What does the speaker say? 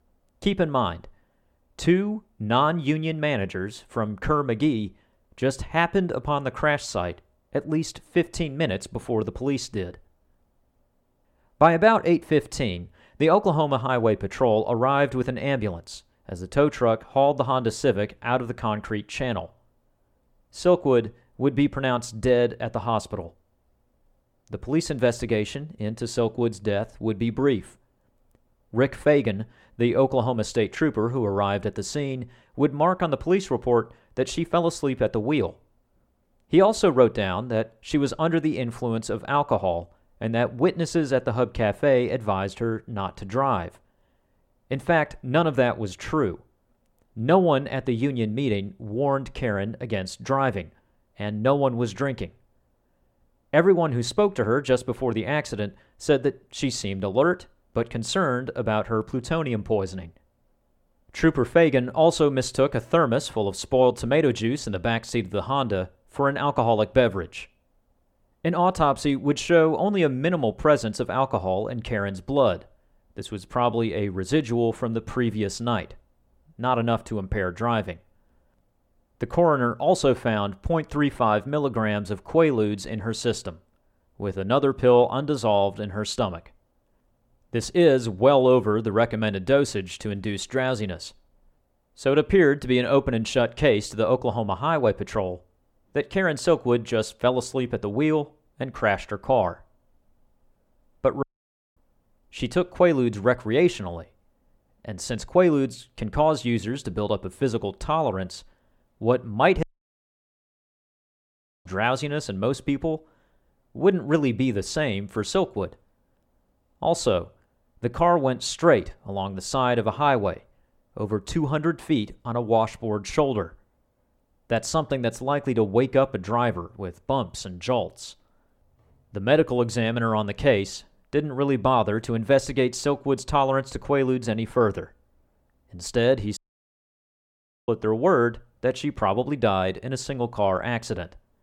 Keep in mind, two non-union managers from Kerr McGee just happened upon the crash site at least 15 minutes before the police did. By about 8:15, the Oklahoma Highway Patrol arrived with an ambulance as the tow truck hauled the Honda Civic out of the concrete channel. Silkwood would be pronounced dead at the hospital. The police investigation into Silkwood's death would be brief. Rick Fagan, the Oklahoma State Trooper who arrived at the scene, would mark on the police report that she fell asleep at the wheel. He also wrote down that she was under the influence of alcohol. And that witnesses at the Hub Cafe advised her not to drive. In fact, none of that was true. No one at the Union meeting warned Karen against driving, and no one was drinking. Everyone who spoke to her just before the accident said that she seemed alert, but concerned about her plutonium poisoning. Trooper Fagan also mistook a thermos full of spoiled tomato juice in the back seat of the Honda for an alcoholic beverage an autopsy would show only a minimal presence of alcohol in karen's blood this was probably a residual from the previous night not enough to impair driving the coroner also found 0.35 milligrams of quaaludes in her system with another pill undissolved in her stomach. this is well over the recommended dosage to induce drowsiness so it appeared to be an open and shut case to the oklahoma highway patrol that karen silkwood just fell asleep at the wheel and crashed her car but remember she took quaaludes recreationally and since quaaludes can cause users to build up a physical tolerance what might have drowsiness in most people wouldn't really be the same for silkwood. also the car went straight along the side of a highway over two hundred feet on a washboard shoulder that's something that's likely to wake up a driver with bumps and jolts." the medical examiner on the case didn't really bother to investigate silkwood's tolerance to quaaludes any further. instead, he at their word that she probably died in a single car accident.